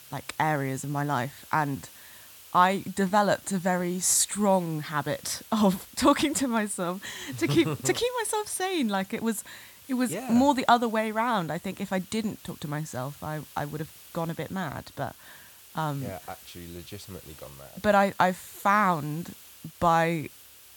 like areas of my life and I developed a very strong habit of talking to myself to keep to keep myself sane like it was it was yeah. more the other way around. I think if I didn't talk to myself, I, I would have gone a bit mad. But um, Yeah, actually legitimately gone mad. But I, I found by